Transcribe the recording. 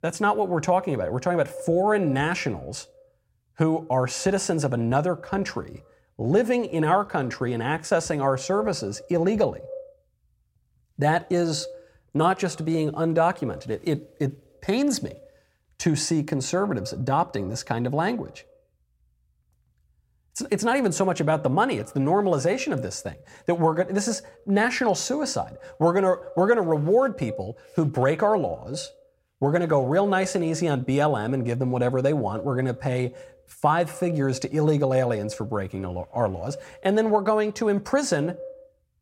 that's not what we're talking about. We're talking about foreign nationals who are citizens of another country living in our country and accessing our services illegally. That is not just being undocumented. it, it, it pains me to see conservatives adopting this kind of language it's not even so much about the money it's the normalization of this thing that we're going this is national suicide we're going to we're going to reward people who break our laws we're going to go real nice and easy on blm and give them whatever they want we're going to pay five figures to illegal aliens for breaking our laws and then we're going to imprison